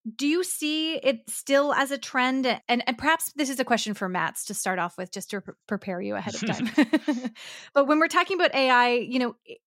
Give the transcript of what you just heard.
do you see it still as a trend and and perhaps this is a question for Matt's to start off with just to pr- prepare you ahead of time, but when we're talking about AI you know